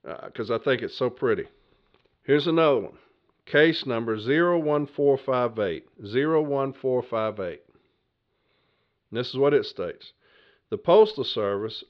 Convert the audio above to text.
because uh, I think it's so pretty. Here's another one case number 01458. 01458. And this is what it states. The Postal Service